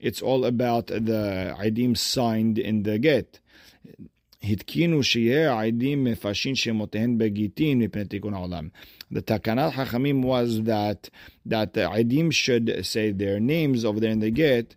it's all about the Idim signed in the gate. The takkanah Hachamim was that that the Idim should say their names over there in the gate.